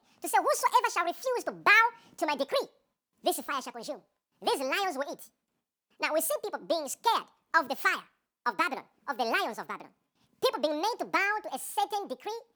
to say whosoever shall refuse to bow to my decree this fire shall consume these lions will eat now we see people being scared of the fire of babylon of the lions of babylon people being made to bow to a certain decree